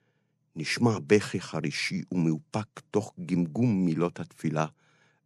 נשמע בכי חרישי ומאופק תוך גמגום מילות התפילה,